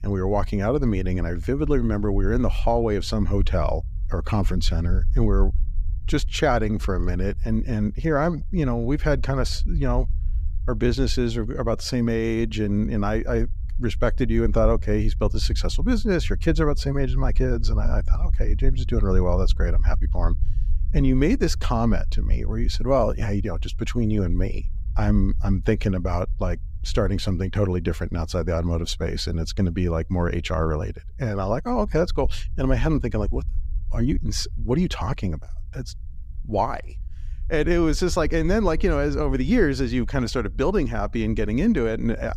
and we were walking out of the meeting. And I vividly remember we were in the hallway of some hotel or conference center, and we're just chatting for a minute. And and here I'm, you know, we've had kind of, you know, our businesses are, are about the same age. And and I, I respected you and thought, okay, he's built a successful business. Your kids are about the same age as my kids, and I, I thought, okay, James is doing really well. That's great. I'm happy for him. And you made this comment to me where you said, well, yeah, you know, just between you and me, I'm I'm thinking about like starting something totally different and outside the automotive space, and it's going to be like more HR related. And I'm like, oh, okay, that's cool. And in my head, I'm thinking like, what? The are you what are you talking about that's why and it was just like and then like you know as over the years as you kind of started building happy and getting into it and